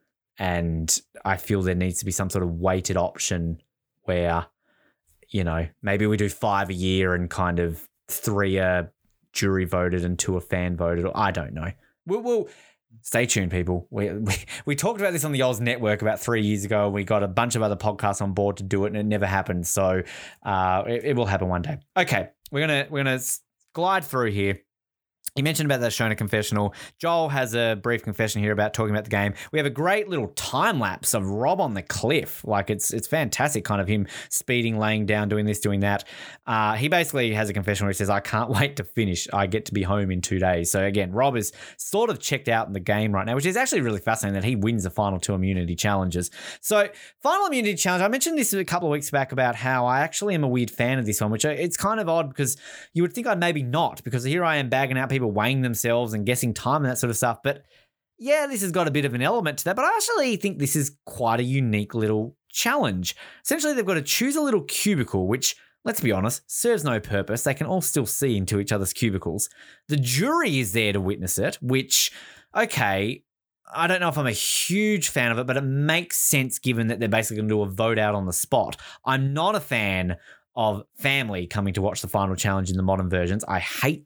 and i feel there needs to be some sort of weighted option where you know maybe we do five a year and kind of three are jury voted and two are fan voted or i don't know we will we'll, stay tuned people we, we, we talked about this on the Oz network about three years ago and we got a bunch of other podcasts on board to do it and it never happened so uh, it, it will happen one day okay we're gonna we're gonna glide through here he mentioned about that Shona confessional. Joel has a brief confession here about talking about the game. We have a great little time lapse of Rob on the cliff. Like it's it's fantastic, kind of him speeding, laying down, doing this, doing that. Uh, he basically has a confession where he says, I can't wait to finish. I get to be home in two days. So again, Rob is sort of checked out in the game right now, which is actually really fascinating that he wins the final two immunity challenges. So, final immunity challenge. I mentioned this a couple of weeks back about how I actually am a weird fan of this one, which it's kind of odd because you would think I'd maybe not, because here I am bagging out people. Weighing themselves and guessing time and that sort of stuff, but yeah, this has got a bit of an element to that. But I actually think this is quite a unique little challenge. Essentially, they've got to choose a little cubicle, which, let's be honest, serves no purpose. They can all still see into each other's cubicles. The jury is there to witness it, which, okay, I don't know if I'm a huge fan of it, but it makes sense given that they're basically going to do a vote out on the spot. I'm not a fan of of family coming to watch the final challenge in the modern versions i hate